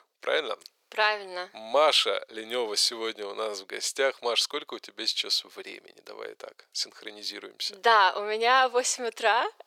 Правильно? Правильно. Маша Ленева сегодня у нас в гостях. Маша, сколько у тебя сейчас времени? Давай так, синхронизируемся. Да, у меня 8 утра.